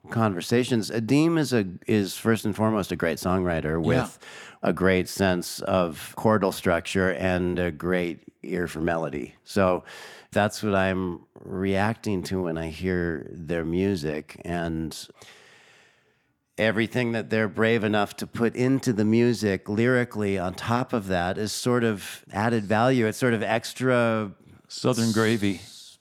conversations. Adeem is a is first and foremost a great songwriter with yeah. a great sense of chordal structure and a great ear for melody. So that's what I'm reacting to when I hear their music and everything that they're brave enough to put into the music lyrically on top of that is sort of added value. it's sort of extra southern gravy, s-